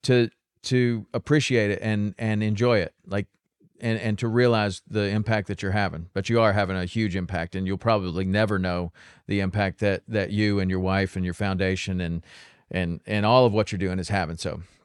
to to appreciate it and and enjoy it, like and and to realize the impact that you're having. But you are having a huge impact, and you'll probably never know the impact that that you and your wife and your foundation and and and all of what you're doing is having. So